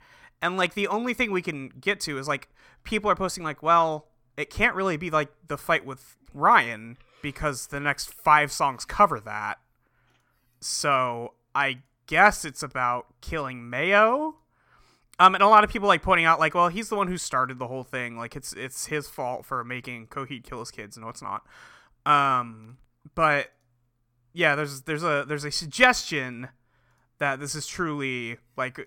and like the only thing we can get to is like people are posting like well, it can't really be like the fight with Ryan because the next 5 songs cover that. So I guess it's about killing Mayo. Um, and a lot of people like pointing out, like, well, he's the one who started the whole thing. Like it's it's his fault for making Koheed kill his kids, and no, what's not. Um, but yeah, there's there's a there's a suggestion that this is truly like,